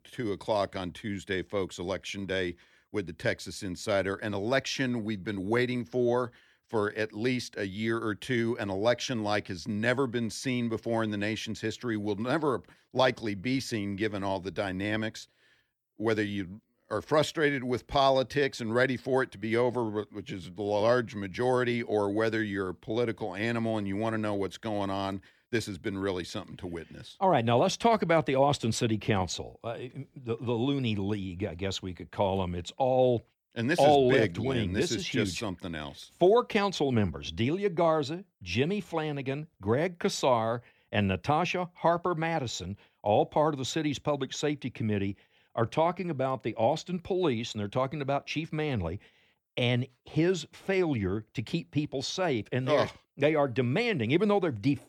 two o'clock on Tuesday, folks, election day with the Texas Insider. An election we've been waiting for for at least a year or two an election like has never been seen before in the nation's history will never likely be seen given all the dynamics whether you are frustrated with politics and ready for it to be over which is the large majority or whether you're a political animal and you want to know what's going on this has been really something to witness all right now let's talk about the austin city council uh, the, the looney league i guess we could call them it's all and this all is big twin. This, this is, is just huge. something else. Four council members, Delia Garza, Jimmy Flanagan, Greg Cassar, and Natasha Harper Madison, all part of the city's public safety committee, are talking about the Austin police and they're talking about Chief Manley and his failure to keep people safe. And they are demanding, even though they've